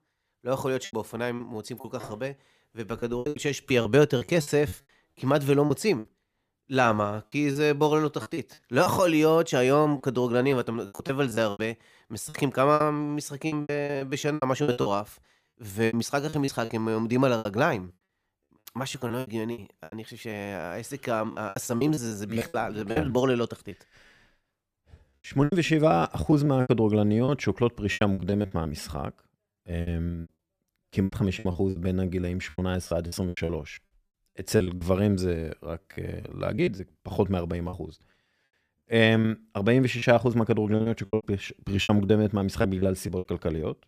לא יכול להיות שבאופניים מוצאים כל כך הרבה. ובכדורגל שיש פי הרבה יותר כסף, כמעט ולא מוצאים. למה? כי זה בור ללא תחתית. לא יכול להיות שהיום כדורגלנים, ואתה כותב על זה הרבה, משחקים כמה משחקים בשנה, משהו מטורף, ומשחק אחרי משחק הם עומדים על הרגליים. משהו כאן לא הגיוני. אני חושב שהעסק, הסמים זה, זה בכלל, ב- זה באמת כן. בור ללא תחתית. 87 מהכדורגלניות שוקלות פרישה מוקדמת מהמשחק. כמעט 50 אחוז בין הגילאים 18 עד 23. אצל גברים זה רק להגיד, זה פחות מ-40 אחוז. 46 אחוז מהכדורגלוניות שוקלות פרישה מוקדמת מהמשחק בגלל סיבות כלכליות.